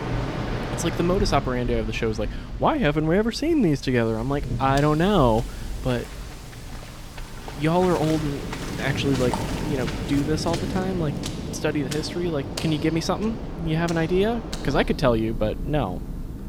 it's like the modus operandi of the show is like, why haven't we ever seen these together? I'm like, I don't know. But y'all are old and actually like, you know, do this all the time, like study the history. Like, can you give me something? You have an idea? Because I could tell you, but no.